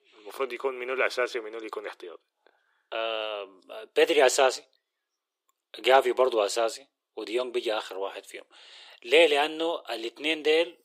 المفروض يكون منو الاساسي ومنو يكون احتياط آه بدري اساسي جافي برضو اساسي وديونغ بيجي اخر واحد فيهم ليه؟ لانه الاثنين ديل